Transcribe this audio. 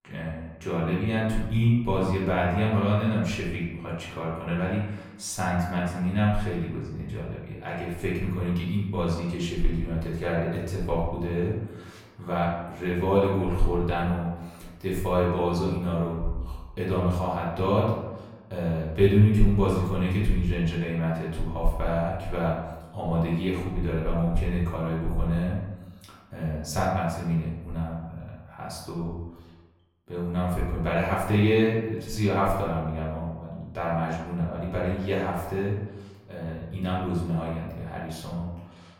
جالبی هن. تو این بازی بعدی هم حالا من نمیدونم شفیلد میخواد چیکار کنه ولی سنت مکزمین هم خیلی گزینه جالبیه اگه فکر میکنین که این بازی که شفیلد یونایتد کرده اتفاق بوده و روال گل خوردن و دفاع باز و اینا رو ادامه خواهد داد بدونین که اون بازی کنه که تو این رنج قیمته تو هاف بک و آمادگی خوبی داره و ممکنه کارایی بکنه سنت مکزیمینه اونم هست و به اونم فکر کنیم برای هفته یه سی و هفت دارم میگم در مجموع نه ولی برای یه هفته اینم گزینه هایی دیگه هریسون